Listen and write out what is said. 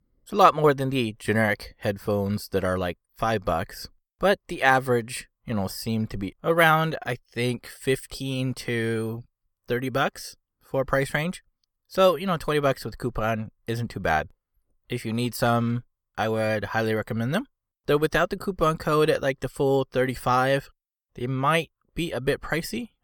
it's a lot more than the generic headphones that are like 5 bucks but the average you know seem to be around i think 15 to 30 bucks for price range. So, you know, 20 bucks with coupon isn't too bad. If you need some, I would highly recommend them. Though without the coupon code, at like the full 35, they might be a bit pricey.